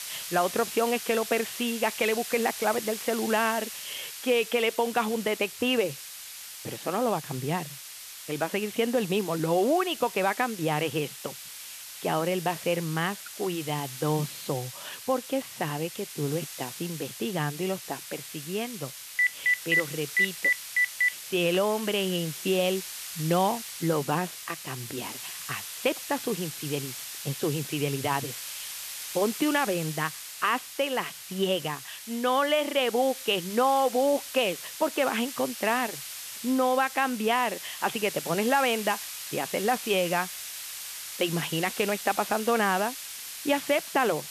La otra opción es que lo persigas, que le busques las claves del celular, que, que le pongas un detective. Pero eso no lo va a cambiar. Él va a seguir siendo el mismo. Lo único que va a cambiar es esto, que ahora él va a ser más cuidadoso porque sabe que tú lo estás investigando y lo estás persiguiendo. Pero repito, si el hombre es infiel, no lo vas a cambiar. Acepta sus, infideliz- sus infidelidades. Ponte una venda, hazte la ciega. No le rebusques, no busques, porque vas a encontrar. No va a cambiar. Así que te pones la venda, te haces la ciega, te imaginas que no está pasando nada y acéptalo.